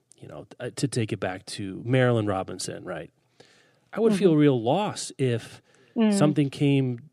you know th- to take it back to marilyn robinson right i would mm-hmm. feel real loss if mm-hmm. something came